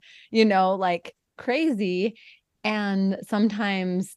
you know, like crazy. And sometimes